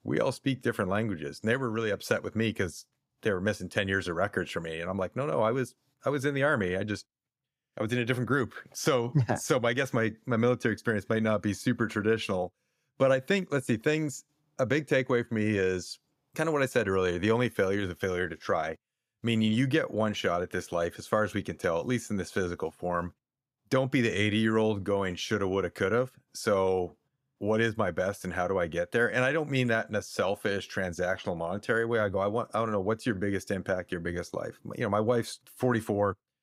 we all speak different languages. And they were really upset with me because they were missing 10 years of records for me. And I'm like, no, no, I was, I was in the army. I just I was in a different group. So, yeah. so I guess my, my military experience might not be super traditional. But I think, let's see, things, a big takeaway for me is kind of what I said earlier the only failure is a failure to try, I meaning you get one shot at this life, as far as we can tell, at least in this physical form. Don't be the 80 year old going, shoulda, woulda, coulda. So, what is my best and how do I get there? And I don't mean that in a selfish, transactional, monetary way. I go, I want, I don't know, what's your biggest impact, your biggest life? You know, my wife's 44.